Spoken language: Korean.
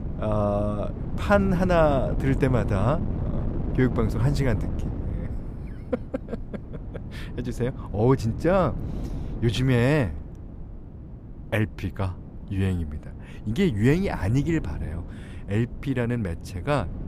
판 하나 들을 때마다, 어, 교육방송 한 시간 듣기. 예. 해주세요. 어, 진짜. 요즘에 LP가 유행입니다. 이게 유행이 아니길 바라요. LP라는 매체가